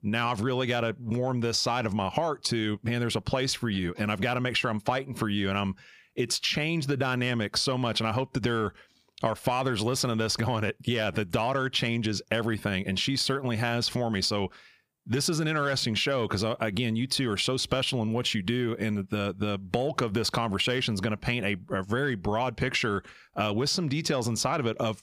now I've really got to warm this side of my heart to, man, there's a place for you and I've got to make sure I'm fighting for you. And I'm it's changed the dynamic so much. And I hope that there are fathers listening to this going it, yeah, the daughter changes everything. And she certainly has for me. So this is an interesting show because uh, again, you two are so special in what you do, and the, the bulk of this conversation is going to paint a, a very broad picture, uh, with some details inside of it of